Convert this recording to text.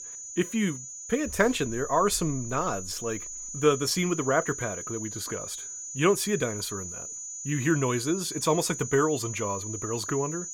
if you pay attention, there are some nods, like the the scene with the Raptor paddock that we discussed. You don't see a dinosaur in that. You hear noises. It's almost like the barrels and Jaws when the barrels go under.